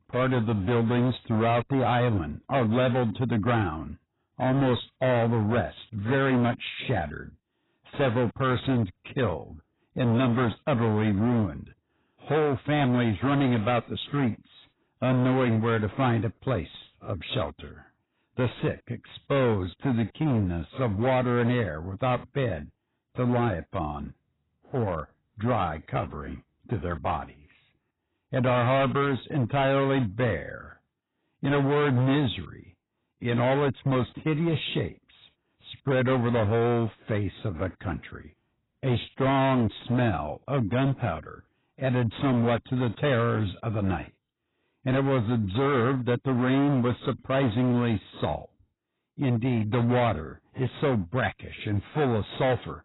part of the buildings throughout the island are leveled to the ground almost all the rest very much shattered several persons killed in numbers utterly ruined whole families running about the streets unknowing where to find a place of shelter the sick exposed to the keenness of water and air without bed to lie upon or dry covering to their bodies and our harbors entirely bare in a word misery in all its most hideous shapes spread over the whole face of the country a strong smell of gunpowder added somewhat to the terrors of the night and it was observed that the rain was surprisingly salt indeed the water is so brackish and full of sulfur